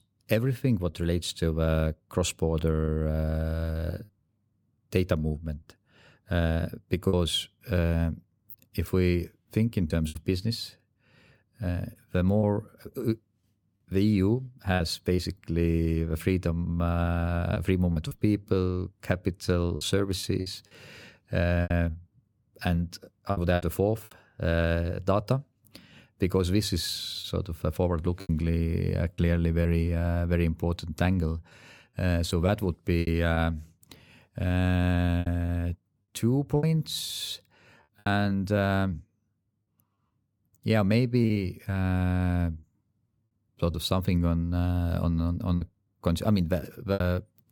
everything what relates to a cross-border uh, data movement, uh, because. Uh, if we think in terms of business, uh, the more uh, the EU has basically the freedom, uh, free movement of people, capital, services, uh, and I would add a fourth, uh, data, because this is sort of a forward-lookingly, uh, clearly very, uh, very important angle. Uh, so that would be uh, uh, two points and uh, yeah maybe uh, sort of something on uh, on on the con- i mean